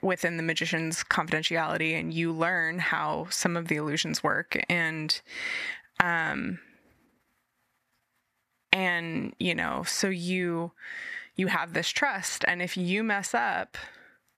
within the magician's confidentiality and you learn how some of the illusions work and um and you know so you you have this trust and if you mess up